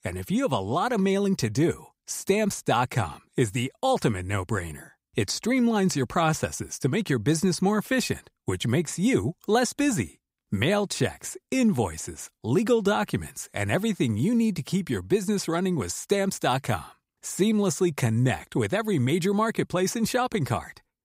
And if you have a lot of mailing to do, Stamps.com is the ultimate no brainer. It streamlines your processes to make your business more efficient, which makes you less busy. Mail checks, invoices, legal documents, and everything you need to keep your business running with Stamps.com seamlessly connect with every major marketplace and shopping cart.